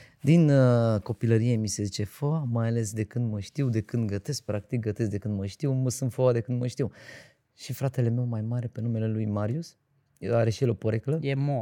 Din uh, copilărie mi se zice foa, mai ales de când mă știu, de când gătesc, practic gătesc de când mă știu, mă sunt foa de când mă știu. Și fratele meu mai mare, pe numele lui Marius, are și el o poreclă. E